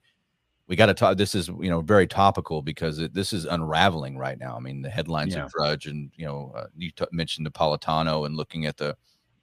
we gotta talk this is you know very topical because it, this is unraveling right now i mean the headlines yeah. of drudge and you know uh, you t- mentioned napolitano and looking at the